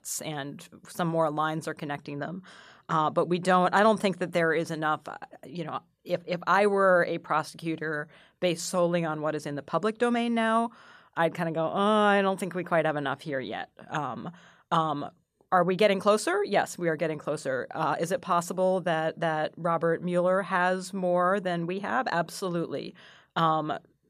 and some more lines are connecting them uh, but we don't i don't think that there is enough you know if if i were a prosecutor based solely on what is in the public domain now i'd kind of go oh i don't think we quite have enough here yet um, um, are we getting closer? Yes, we are getting closer. Uh, is it possible that that Robert Mueller has more than we have? Absolutely, um,